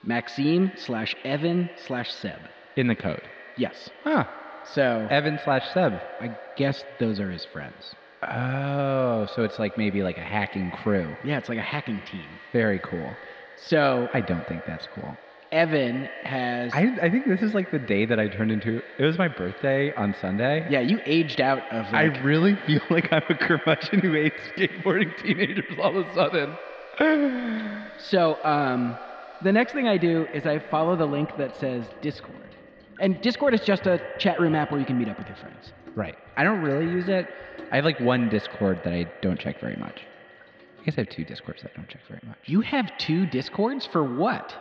Maxime slash Evan slash seb. In the code. Yes. Huh. So Evan slash Sev, I guess those are his friends. Oh, so it's like maybe like a hacking crew. Yeah, it's like a hacking team. Very cool. So I don't think that's cool. Evan has. I, I think this is like the day that I turned into. It was my birthday on Sunday. Yeah, you aged out of. Like, I really feel like I'm a curmudgeon who hates skateboarding teenagers all of a sudden. so um the next thing I do is I follow the link that says Discord. And Discord is just a chat room app where you can meet up with your friends. Right. I don't really use it. I have like one Discord that I don't check very much. I guess I have two Discords that I don't check very much. You have two Discords for what?